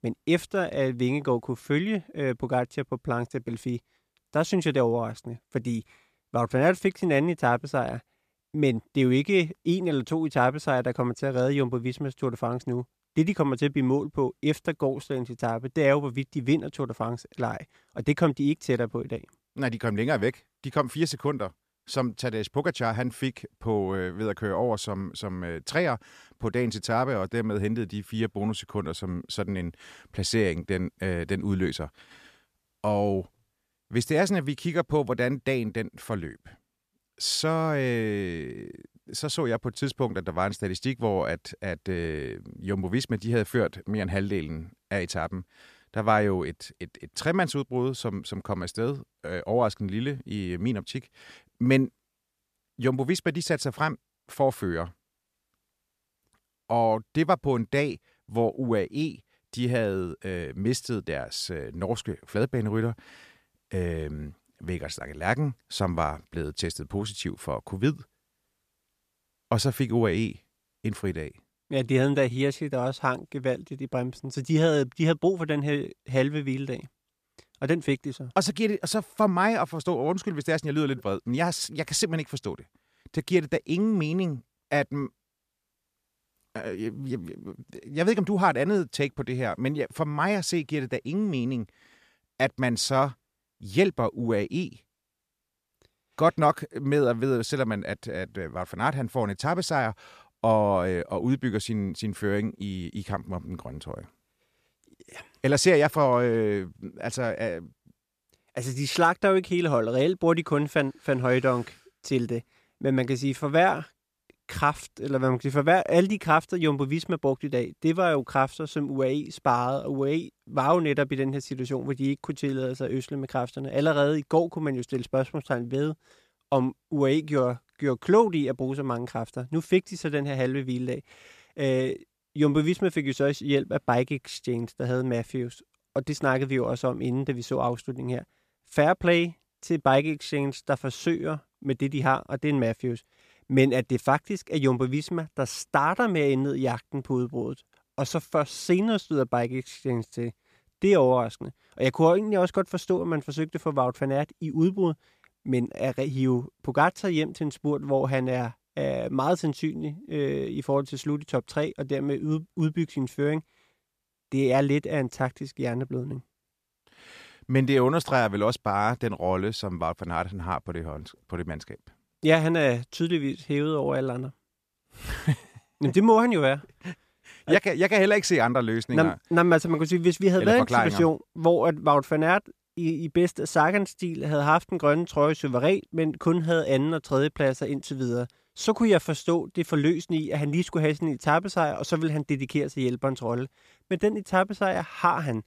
Men efter at Vingegaard kunne følge uh, Pogacar på Planche de Belfi, der synes jeg, det er overraskende. Fordi Wout van Aert fik sin anden i sejr men det er jo ikke en eller to etappesejre, sejre der kommer til at redde Jumbo Vismas Tour de France nu. Det, de kommer til at blive mål på efter gårsdagens etape, det er jo, hvorvidt de vinder Tour de France-leg. Og det kom de ikke tættere på i dag. Nej, de kom længere væk. De kom fire sekunder, som Thaddeus han fik på ved at køre over som, som uh, træer på dagen til og dermed hentede de fire bonussekunder, som sådan en placering den, uh, den udløser. Og hvis det er sådan, at vi kigger på, hvordan dagen den forløb så, øh, så så jeg på et tidspunkt, at der var en statistik, hvor at, at, øh, Jumbo Visma de havde ført mere end halvdelen af etappen. Der var jo et, et, et tremandsudbrud, som, som kom afsted, øh, overraskende lille i min optik. Men Jumbo Visma satte sig frem for at føre. Og det var på en dag, hvor UAE de havde øh, mistet deres øh, norske fladbanerytter. Øh, vækker Lærken, som var blevet testet positiv for covid. Og så fik OAE en fri dag. Ja, de havde endda hirsigt der også hang gevaldigt i bremsen. Så de havde de havde brug for den her halve hviledag. Og den fik de så. Og så giver det, og så for mig at forstå... Og undskyld, hvis det er sådan, jeg lyder lidt bred. Men jeg, jeg kan simpelthen ikke forstå det. Det giver det da ingen mening, at... Øh, jeg, jeg, jeg, jeg ved ikke, om du har et andet take på det her. Men jeg, for mig at se, giver det da ingen mening, at man så hjælper UAE. Godt nok med at vide, selvom man, at, at fornatt, han får en etappesejr og, og udbygger sin, sin føring i, i kampen om den grønne tøj. Ja. Eller ser jeg for... Øh, altså, øh. altså, de slagter jo ikke hele holdet. Reelt bruger de kun Van, van til det. Men man kan sige, for hver Kraft eller hvad man kan sige, for hver, alle de kræfter, Jombo Visma brugte i dag, det var jo kræfter, som UAE sparede, og UAE var jo netop i den her situation, hvor de ikke kunne tillade sig at øsle med kræfterne. Allerede i går kunne man jo stille spørgsmålstegn ved, om UAE gjorde, gjorde klogt i at bruge så mange kræfter. Nu fik de så den her halve vildag. Uh, Jombo Visma fik jo så også hjælp af Bike Exchange, der havde Matthews, og det snakkede vi jo også om, inden da vi så afslutningen her. Fair play til Bike Exchange, der forsøger med det, de har, og det er en Matthews. Men at det faktisk er Jumbo Visma, der starter med at ende i jagten på udbruddet, og så først senere støder Bike Exchange til, det er overraskende. Og jeg kunne egentlig også godt forstå, at man forsøgte at få Wout van Aert i udbrud, men at hive sig hjem til en spurt, hvor han er meget sandsynlig i forhold til slut i top 3, og dermed udbygge sin føring, det er lidt af en taktisk hjerneblødning. Men det understreger vel også bare den rolle, som Wout van Aert har på det, hånd, på det mandskab? Ja, han er tydeligvis hævet over alle andre. men det må han jo være. Jeg kan, jeg kan heller ikke se andre løsninger. Nå, nå, altså, man kunne sige, hvis vi havde eller været en situation, hvor at Wout i, i bedste sakens stil havde haft en grønne trøje suveræt, men kun havde anden og tredje pladser indtil videre, så kunne jeg forstå det forløsende i, at han lige skulle have sin etappesejr, og så ville han dedikere sig hjælperens rolle. Men den etappesejr har han,